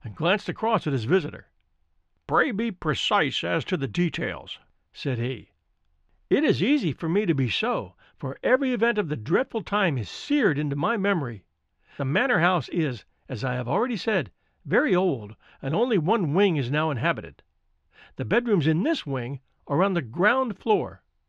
and glanced across at his visitor. pray be precise as to the details said he it is easy for me to be so for every event of the dreadful time is seared into my memory the manor house is as i have already said very old and only one wing is now inhabited the bedrooms in this wing. Around the ground floor,